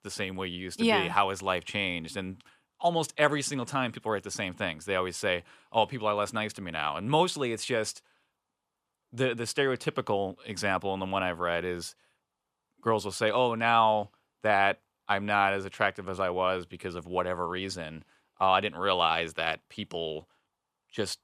the same way you used to yeah. be. How has life changed? And almost every single time, people write the same things. They always say, "Oh, people are less nice to me now." And mostly, it's just. The the stereotypical example and the one I've read is girls will say, Oh, now that I'm not as attractive as I was because of whatever reason, oh, uh, I didn't realize that people just